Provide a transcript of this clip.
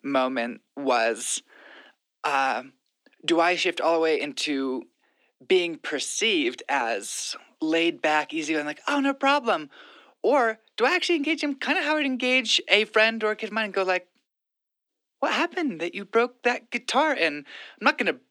moment was uh, do I shift all the way into being perceived as laid back, easy going, like, oh, no problem? Or do I actually engage him kind of how I'd engage a friend or a kid of mine and go, like, what happened that you broke that guitar? And I'm not going to